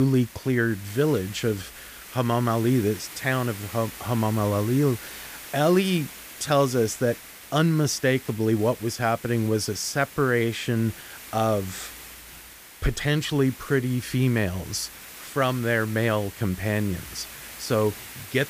cleared village of Hamam Ali, this town of Hamam Alalil, Ali tells us that. Unmistakably, what was happening was a separation of potentially pretty females from their male companions. So, get